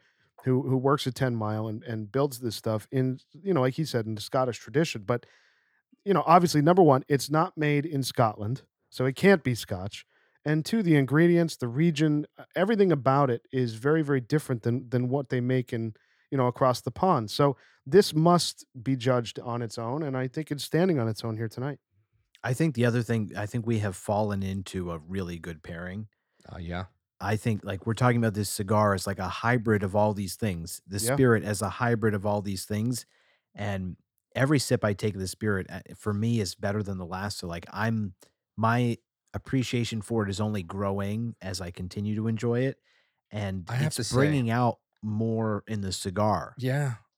who who works at ten mile and and builds this stuff in you know, like he said, in the Scottish tradition, but you know obviously, number one, it's not made in Scotland. So it can't be Scotch, and two, the ingredients, the region, everything about it is very, very different than than what they make in, you know, across the pond. So this must be judged on its own, and I think it's standing on its own here tonight. I think the other thing I think we have fallen into a really good pairing. Uh, yeah, I think like we're talking about this cigar as like a hybrid of all these things, the yeah. spirit as a hybrid of all these things, and every sip I take of the spirit for me is better than the last. So like I'm my appreciation for it is only growing as i continue to enjoy it and I have it's to bringing say, out more in the cigar yeah